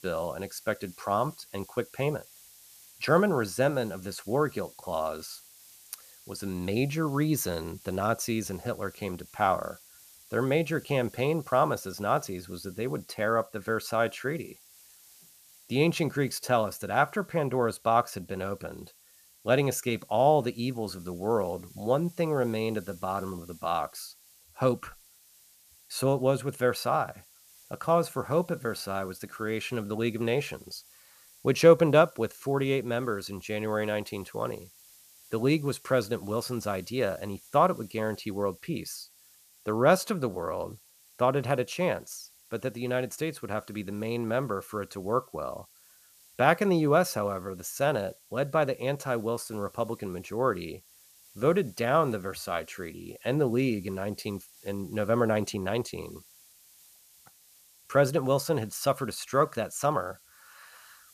bill and expected prompt and quick payment. German resentment of this war guilt clause was a major reason the Nazis and Hitler came to power. Their major campaign promise as Nazis was that they would tear up the Versailles Treaty. The ancient Greeks tell us that after Pandora's box had been opened, letting escape all the evils of the world, one thing remained at the bottom of the box hope. So it was with Versailles. A cause for hope at Versailles was the creation of the League of Nations, which opened up with 48 members in January 1920. The League was President Wilson's idea, and he thought it would guarantee world peace. The rest of the world thought it had a chance, but that the United States would have to be the main member for it to work well. Back in the US, however, the Senate, led by the anti Wilson Republican majority, voted down the Versailles Treaty and the League in, 19, in November 1919. President Wilson had suffered a stroke that summer,